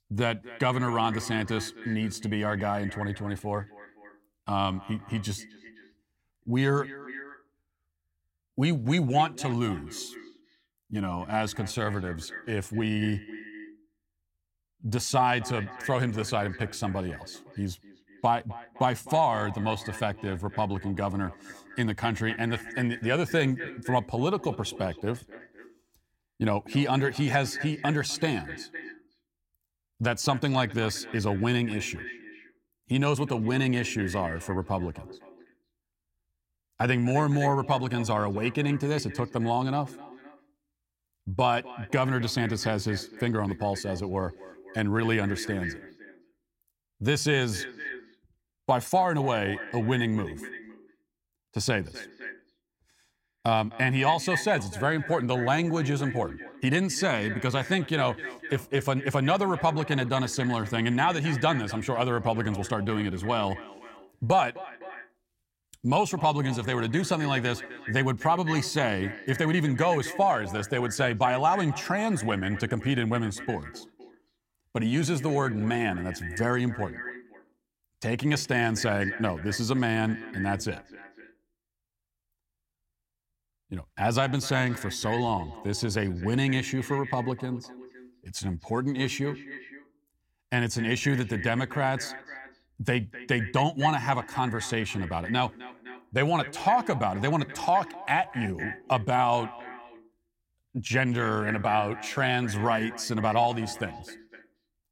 That Governor Ron DeSantis needs to be our guy in 2024. Um, he, he just we're we we want to lose, you know, as conservatives. If we decide to throw him to the side and pick somebody else, he's by by far the most effective Republican governor in the country. And the and the, the other thing from a political perspective, you know, he under he has he understands. That something like this is a winning issue. He knows what the winning issues are for Republicans. I think more and more Republicans are awakening to this. It took them long enough. But Governor DeSantis has his finger on the pulse, as it were, and really understands it. This is, by far and away, a winning move to say this. Um, and he also says it's very important, the language is important he didn't say because i think you know if if an, if another republican had done a similar thing and now that he's done this i'm sure other republicans will start doing it as well but most republicans if they were to do something like this they would probably say if they would even go as far as this they would say by allowing trans women to compete in women's sports but he uses the word man and that's very important taking a stand saying no this is a man and that's it you know, as I've been saying for so long, this is a winning issue for Republicans. It's an important issue. And it's an issue that the Democrats they, they don't want to have a conversation about it. Now, they want to talk about it. They want to talk at you about gender and about trans rights and about all these things.